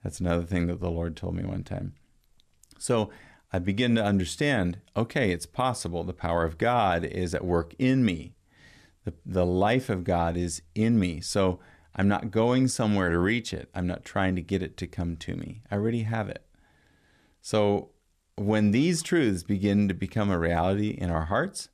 That's another thing that the Lord told me one time. So. I begin to understand, okay, it's possible. The power of God is at work in me. The, the life of God is in me. So I'm not going somewhere to reach it. I'm not trying to get it to come to me. I already have it. So when these truths begin to become a reality in our hearts,